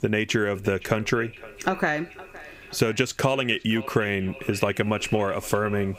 the nature of the country. okay. so just calling it ukraine is like a much more affirming